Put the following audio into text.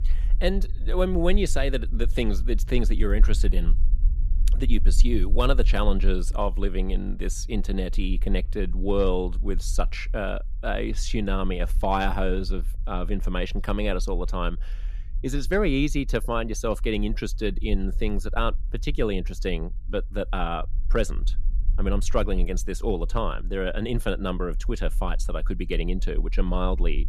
And when when you say that the things it's things that you're interested in. That you pursue. One of the challenges of living in this internet y connected world with such a, a tsunami, a fire hose of, of information coming at us all the time, is it's very easy to find yourself getting interested in things that aren't particularly interesting, but that are present. I mean, I'm struggling against this all the time. There are an infinite number of Twitter fights that I could be getting into, which are mildly